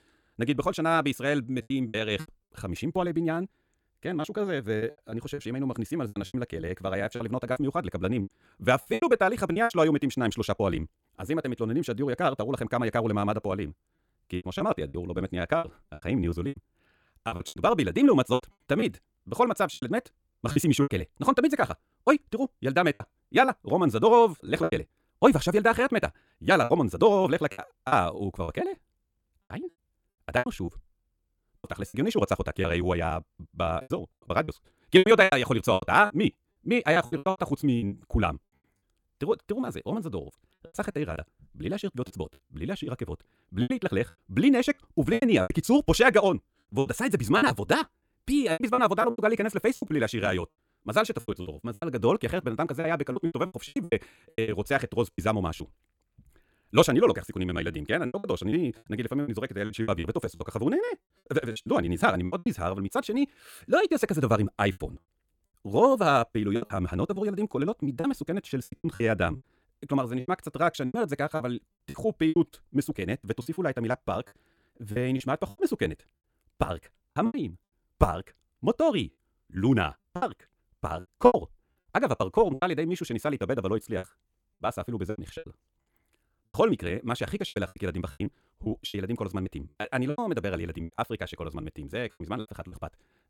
נגיד, בכל שנה בישראל מתים בערך 50 פועלי בניין? כן, משהו כזה. ואני חושב שאם היינו מכניסים על זה אנשים לכלא, כבר היה אפשר לבנות אגף מיוחד לקבלנים. ואפילו בתהליך הבנייה שלו היו מתים שניים-שלושה פועלים. אז אם אתם מתלוננים שהדיור יקר, תראו לכם כמה יקר הוא למעמד הפועלים. כי כמו שאמרתי, הדיור לא באמת נהיה יקר. החיים נהיו זולים. אבל כשמדובר בילדים לעומת זאת, תמיד, בכל מצב שילד מת, מכניסים מישהו לכלא. נכון? תמיד זה ככה. אוי, תראו, ילדה מתה. יאללה, רומן זדורוב, לך לכלא. אוי, ועכשיו ילדה אחרת מתה. יאללה, רומן זדורוב, לך לכלא. אה, הוא כבר בכלא? עדיין? עדיין או שוב? טוב, תכלס, הגיוני שהוא רצח אותה, כי הרי הוא היה באזור, ברדיוס. כאילו, מי עוד היה יכול לרצוח אותה, אה? מי? מי היה יכול לרצוח אותה חוץ מכולם? תראו, תראו מה זה, אורמן זדורוב רצח את העיר רדה בלי להשאיר טביעות אצבעות, בלי להשאיר עקבות, בלי להתלכלך, בלי נשק ובלי מניע. בקיצור, פושע גאון! ועוד עשה את זה בזמן העבודה? פי, אני בזמן העבודה לא מסוגל להיכנס לפייסבוק בלי להשאיר ראיות. מזל שתפסו את זודור, מזל גדול, כי אחרת בן אדם כזה היה בקלות מסתובב חופשי ורוצח אה, את רוז פיזם או משהו. לא שאני לא לוקח סיכונים עם הילדים, כן? אני לא קדוש, אני... נגיד לפעמים אני זורק את הילד שלי באוויר ותופס אותו ככה, והוא נהנה. ו... ושתדעו, אני נזהר, אני מאוד נזהר, אבל מצד שני, לא הייתי עושה כזה דבר עם אייפון. רוב הפעילויות המהנות עבור ילדים כוללות מידה מסוכנת של סיכון חיי אדם. כלומר, זה נשמע קצת רק כשאני אומר את זה ככה, אבל תיקחו פעילות מסוכנת ותוסיפו לה את המילה פארק, והיא נשמעת פחות מסוכנת. פארק המים. פארק מוטורי. לונה פארק. פארק קור. אגב, הפארק קור הומצא על ידי מישהו שניסה להתאבד אבל לא הצליח. באסה, אפילו בזה הוא נכשל. בכל מקרה, מה שהכי קשה בלהחזיק ילדים בחיים, הוא שילדים כל הזמן מתים. אני לא מדבר על ילדים באפריקה שכל הזמן מתים, זה כבר מזמן לאף אחד לא אכפת.